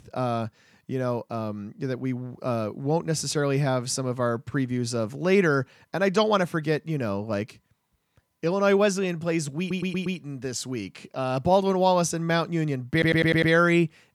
uh, You know um, that we uh, won't necessarily have some of our previews of later and i don't want to forget you know like Illinois Wesleyan plays Wheaton this week. Uh, Baldwin Wallace and Mount Union, Barry